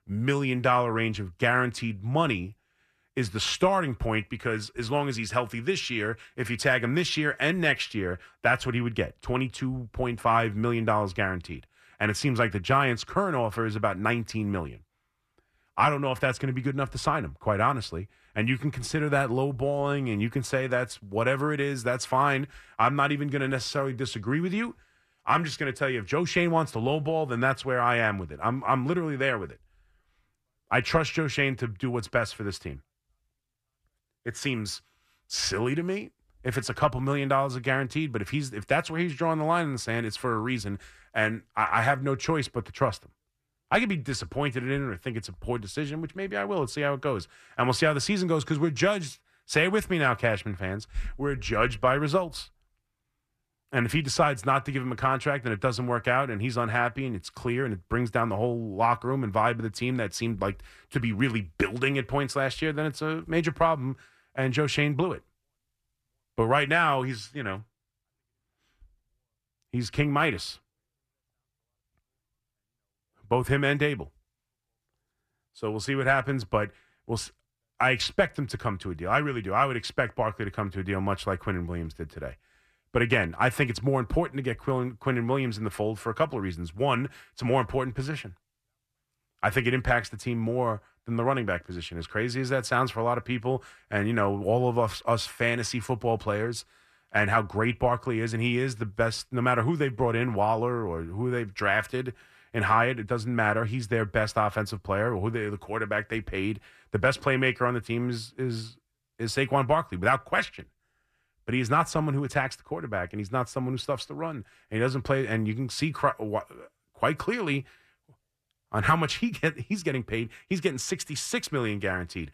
million dollar range of guaranteed money is the starting point because as long as he's healthy this year if you tag him this year and next year that's what he would get 22.5 million dollars guaranteed and it seems like the giants current offer is about 19 million I don't know if that's going to be good enough to sign him, quite honestly. And you can consider that low balling and you can say that's whatever it is, that's fine. I'm not even going to necessarily disagree with you. I'm just going to tell you if Joe Shane wants to low ball, then that's where I am with it. I'm I'm literally there with it. I trust Joe Shane to do what's best for this team. It seems silly to me if it's a couple million dollars of guaranteed, but if he's if that's where he's drawing the line in the sand, it's for a reason. And I, I have no choice but to trust him. I could be disappointed in it or think it's a poor decision, which maybe I will. Let's see how it goes. And we'll see how the season goes because we're judged. Say it with me now, Cashman fans. We're judged by results. And if he decides not to give him a contract and it doesn't work out and he's unhappy and it's clear and it brings down the whole locker room and vibe of the team that seemed like to be really building at points last year, then it's a major problem. And Joe Shane blew it. But right now, he's, you know, he's King Midas. Both him and Dable. So we'll see what happens, but we'll, see. I expect them to come to a deal. I really do. I would expect Barkley to come to a deal much like Quinn and Williams did today. But again, I think it's more important to get Quinn and Williams in the fold for a couple of reasons. One, it's a more important position. I think it impacts the team more than the running back position. As crazy as that sounds for a lot of people, and you know, all of us, us fantasy football players, and how great Barkley is, and he is the best, no matter who they brought in, Waller or who they've drafted – and Hyatt, it doesn't matter he's their best offensive player or who they, the quarterback they paid the best playmaker on the team is, is is Saquon Barkley without question but he's not someone who attacks the quarterback and he's not someone who stuffs the run and he doesn't play and you can see quite clearly on how much he get, he's getting paid he's getting 66 million guaranteed